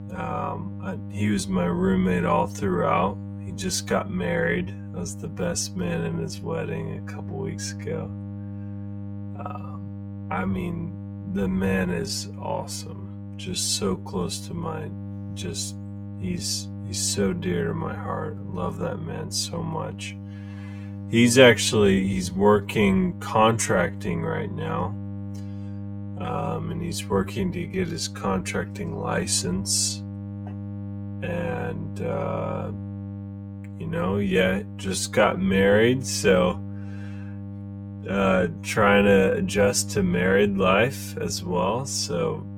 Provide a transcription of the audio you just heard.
um, he was my roommate all throughout. He just got married. I was the best man in his wedding a couple weeks ago. Um, I mean, the man is awesome. Just so close to my just he's he's so dear to my heart. I Love that man so much. He's actually he's working contracting right now. Um, and he's working to get his contracting license. And, uh, you know, yeah, just got married. So uh, trying to adjust to married life as well. So